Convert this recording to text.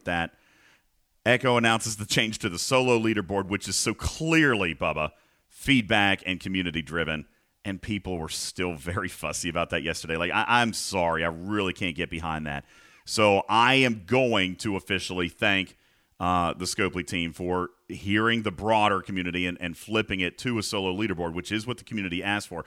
that. Echo announces the change to the solo leaderboard, which is so clearly, Bubba. Feedback and community driven, and people were still very fussy about that yesterday. Like, I, I'm sorry, I really can't get behind that. So, I am going to officially thank uh, the Scopely team for. Hearing the broader community and, and flipping it to a solo leaderboard, which is what the community asked for.